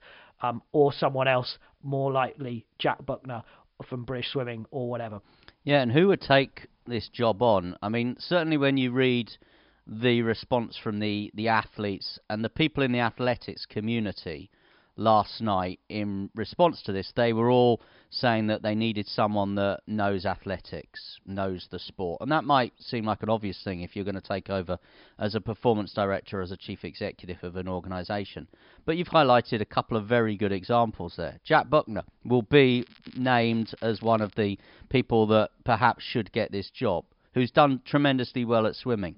um, or someone else, more likely Jack Buckner from British Swimming or whatever. Yeah, and who would take this job on? I mean, certainly when you read the response from the, the athletes and the people in the athletics community. Last night, in response to this, they were all saying that they needed someone that knows athletics, knows the sport. And that might seem like an obvious thing if you're going to take over as a performance director, as a chief executive of an organization. But you've highlighted a couple of very good examples there. Jack Buckner will be named as one of the people that perhaps should get this job, who's done tremendously well at swimming